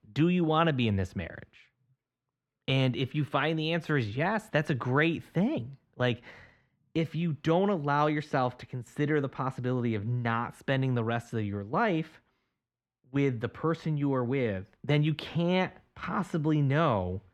do you want to be in this marriage? and if you find the answer is yes, that's a great thing. like, if you don't allow yourself to consider the possibility of not spending the rest of your life, with the person you are with, then you can't possibly know